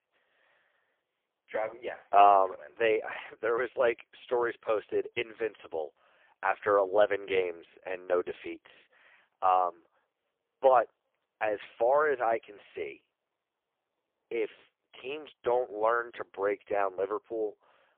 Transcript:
Drogba, yeah. yeah um, they win. they I, there was like stories posted, invincible after eleven games and no defeats. Um, but as far as I can see, if teams don't learn to break down Liverpool.